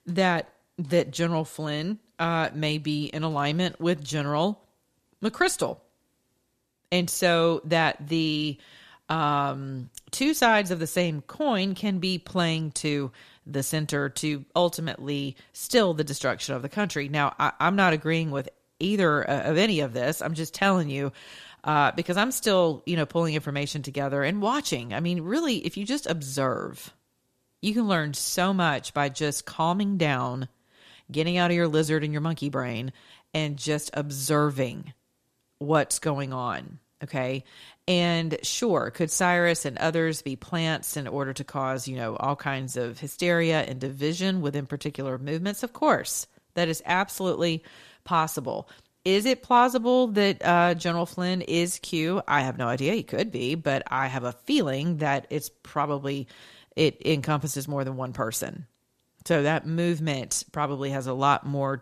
that that General Flynn, uh may be in alignment with General McChrystal. And so that the um, two sides of the same coin can be playing to the center to ultimately still the destruction of the country. Now, I, I'm not agreeing with either of any of this. I'm just telling you uh, because I'm still, you know, pulling information together and watching. I mean, really, if you just observe, you can learn so much by just calming down, getting out of your lizard and your monkey brain, and just observing what's going on. Okay. And sure, could Cyrus and others be plants in order to cause, you know, all kinds of hysteria and division within particular movements? Of course, that is absolutely possible. Is it plausible that uh, General Flynn is Q? I have no idea. He could be, but I have a feeling that it's probably, it encompasses more than one person. So that movement probably has a lot more